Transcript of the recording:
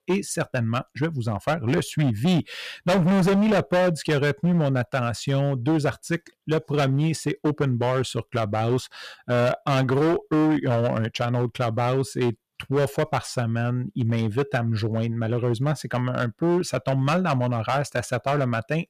et certainement, je vais vous en faire le suivi. Donc, nos amis le Pod, ce qui a retenu mon attention, deux articles. Le premier, c'est Open Bar sur Clubhouse. Euh, en gros, eux, ils ont un channel Clubhouse et trois fois par semaine, il m'invite à me joindre. Malheureusement, c'est comme un peu, ça tombe mal dans mon horaire, c'est à 7h le matin,